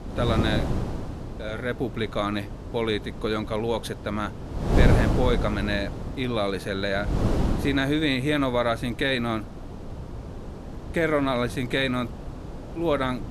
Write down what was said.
tällainen republikaani poliitikko jonka luokse tämä perheen poika menee illalliselle ja siinä hyvin hienovaraisin keinoin, kerronallisin keinoin luodaan